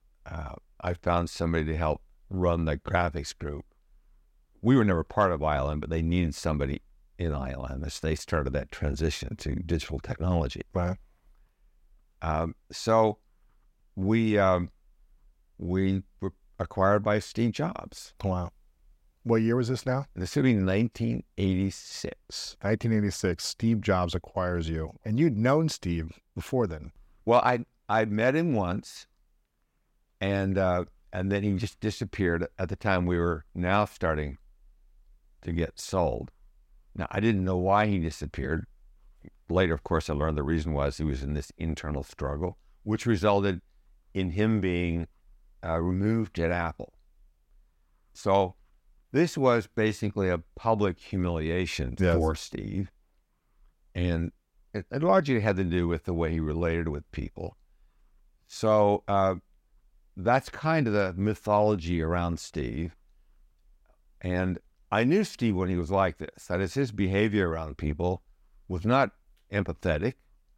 uh, I found somebody to help run the graphics group. We were never part of Island, but they needed somebody in ILM as they started that transition to digital technology. Wow. Um, so. We um, we were acquired by Steve Jobs. Wow! What year was this? Now this would be 1986. 1986. Steve Jobs acquires you, and you'd known Steve before then. Well, I I met him once, and uh, and then he just disappeared. At the time, we were now starting to get sold. Now I didn't know why he disappeared. Later, of course, I learned the reason was he was in this internal struggle, which resulted. In him being uh, removed at Apple. So, this was basically a public humiliation yes. for Steve. And it, it largely had to do with the way he related with people. So, uh, that's kind of the mythology around Steve. And I knew Steve when he was like this. That is, his behavior around people was not empathetic.